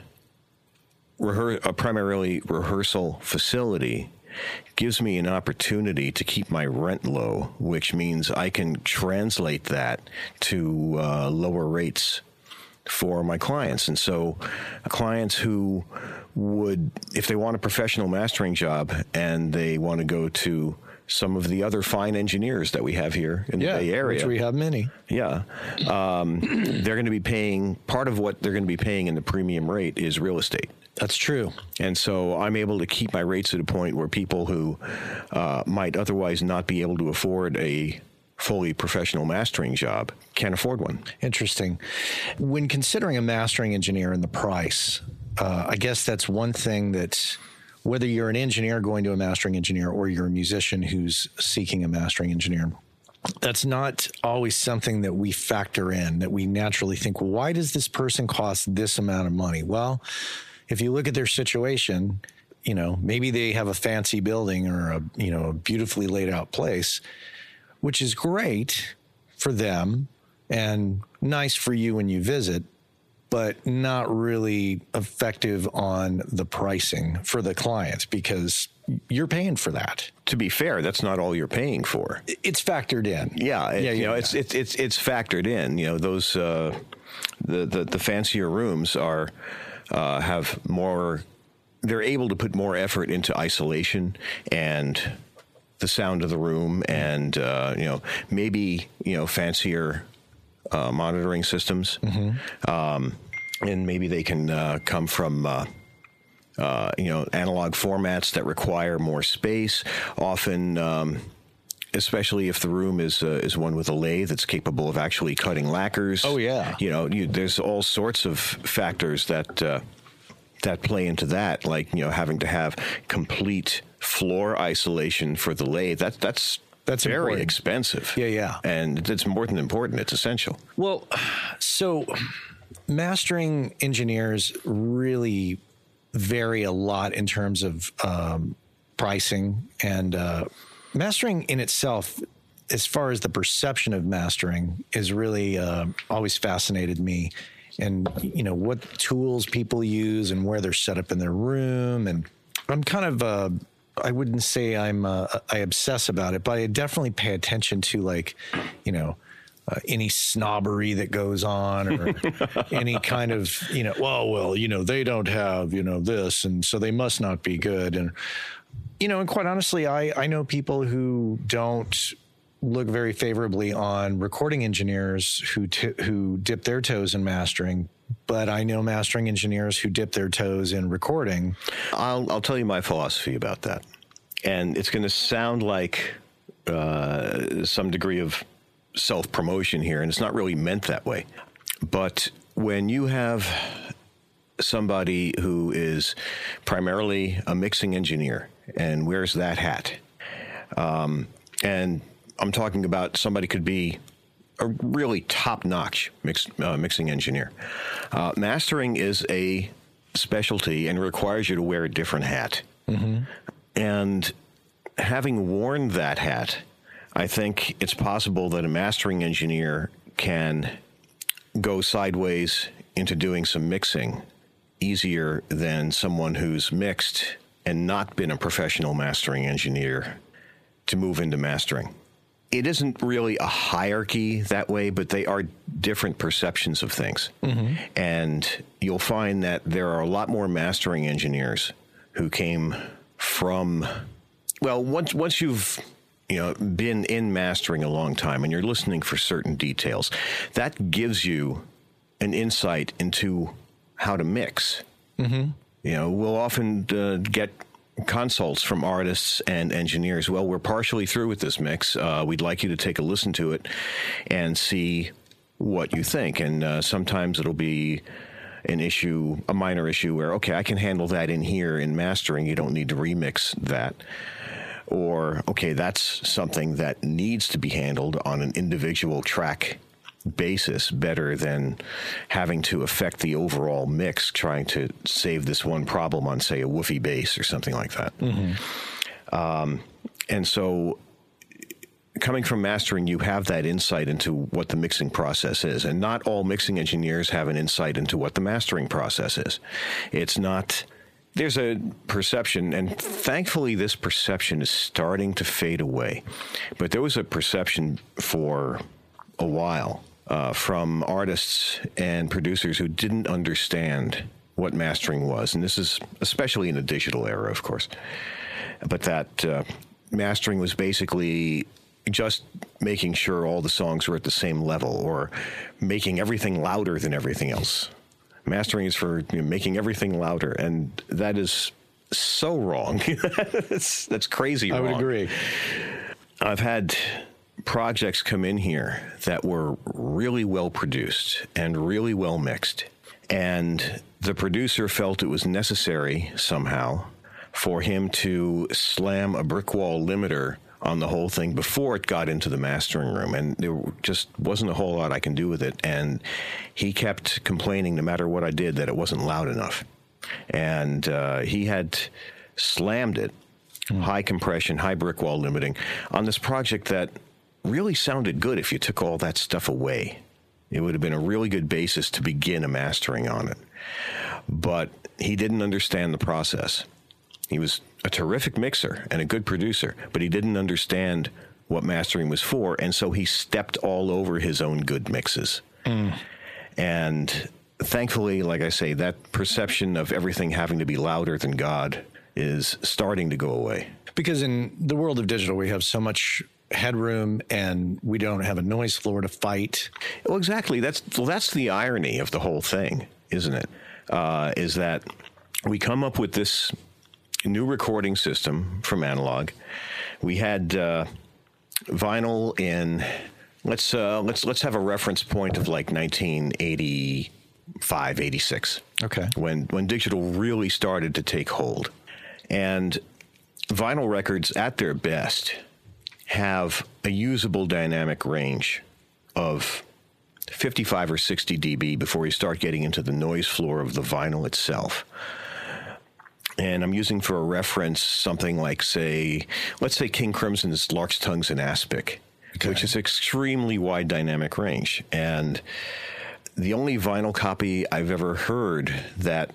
rehear- a primarily rehearsal facility gives me an opportunity to keep my rent low, which means I can translate that to uh, lower rates for my clients. And so, clients who would, if they want a professional mastering job and they want to go to some of the other fine engineers that we have here in the yeah, Bay Area. Which we have many. Yeah. Um, they're going to be paying part of what they're going to be paying in the premium rate is real estate. That's true. And so I'm able to keep my rates at a point where people who uh, might otherwise not be able to afford a fully professional mastering job can't afford one. Interesting. When considering a mastering engineer and the price, uh, I guess that's one thing that's, whether you're an engineer going to a mastering engineer or you're a musician who's seeking a mastering engineer that's not always something that we factor in that we naturally think well why does this person cost this amount of money well if you look at their situation you know maybe they have a fancy building or a you know a beautifully laid out place which is great for them and nice for you when you visit but not really effective on the pricing for the clients because you're paying for that. To be fair, that's not all you're paying for. It's factored in. Yeah, it, yeah, you yeah. Know, it's it's it, it's factored in. You know, those uh, the the the fancier rooms are uh, have more. They're able to put more effort into isolation and the sound of the room, and mm-hmm. uh, you know, maybe you know, fancier uh, monitoring systems. Mm-hmm. Um, and maybe they can uh, come from uh, uh, you know analog formats that require more space. Often, um, especially if the room is uh, is one with a lathe that's capable of actually cutting lacquers. Oh yeah, you know, you, there's all sorts of factors that uh, that play into that, like you know having to have complete floor isolation for the lathe. That that's that's very important. expensive. Yeah, yeah, and it's more than important. It's essential. Well, so. Mastering engineers really vary a lot in terms of um, pricing, and uh, mastering in itself, as far as the perception of mastering, is really uh, always fascinated me. And you know what tools people use, and where they're set up in their room, and I'm kind of—I uh, wouldn't say I'm—I uh, obsess about it, but I definitely pay attention to, like, you know. Uh, any snobbery that goes on, or any kind of you know, well, well, you know, they don't have you know this, and so they must not be good, and you know, and quite honestly, I I know people who don't look very favorably on recording engineers who t- who dip their toes in mastering, but I know mastering engineers who dip their toes in recording. I'll I'll tell you my philosophy about that, and it's going to sound like uh some degree of self-promotion here and it's not really meant that way but when you have somebody who is primarily a mixing engineer and wears that hat um, and i'm talking about somebody could be a really top-notch mix, uh, mixing engineer uh, mastering is a specialty and requires you to wear a different hat mm-hmm. and having worn that hat I think it's possible that a mastering engineer can go sideways into doing some mixing easier than someone who's mixed and not been a professional mastering engineer to move into mastering. It isn't really a hierarchy that way, but they are different perceptions of things mm-hmm. and you'll find that there are a lot more mastering engineers who came from well once once you've you know been in mastering a long time and you're listening for certain details that gives you an insight into how to mix mm-hmm. you know we'll often uh, get consults from artists and engineers well we're partially through with this mix uh, we'd like you to take a listen to it and see what you think and uh, sometimes it'll be an issue a minor issue where okay i can handle that in here in mastering you don't need to remix that or, okay, that's something that needs to be handled on an individual track basis better than having to affect the overall mix trying to save this one problem on, say, a woofy bass or something like that. Mm-hmm. Um, and so, coming from mastering, you have that insight into what the mixing process is. And not all mixing engineers have an insight into what the mastering process is. It's not, there's a perception, and Thankfully, this perception is starting to fade away. But there was a perception for a while uh, from artists and producers who didn't understand what mastering was. And this is especially in the digital era, of course. But that uh, mastering was basically just making sure all the songs were at the same level or making everything louder than everything else. Mastering is for you know, making everything louder. And that is so wrong that's, that's crazy wrong. i would agree i've had projects come in here that were really well produced and really well mixed and the producer felt it was necessary somehow for him to slam a brick wall limiter on the whole thing before it got into the mastering room and there just wasn't a whole lot i can do with it and he kept complaining no matter what i did that it wasn't loud enough and uh, he had slammed it, mm. high compression, high brick wall limiting, on this project that really sounded good if you took all that stuff away. It would have been a really good basis to begin a mastering on it. But he didn't understand the process. He was a terrific mixer and a good producer, but he didn't understand what mastering was for. And so he stepped all over his own good mixes. Mm. And. Thankfully, like I say, that perception of everything having to be louder than God is starting to go away. Because in the world of digital, we have so much headroom, and we don't have a noise floor to fight. Well, exactly. That's well, that's the irony of the whole thing, isn't it? Uh, is that we come up with this new recording system from analog. We had uh, vinyl in. Let's uh, let's let's have a reference point of like 1980. 586. Okay. When when digital really started to take hold and vinyl records at their best have a usable dynamic range of 55 or 60 dB before you start getting into the noise floor of the vinyl itself. And I'm using for a reference something like say let's say King Crimson's Larks' Tongues in Aspic, okay. which is extremely wide dynamic range and the only vinyl copy I've ever heard that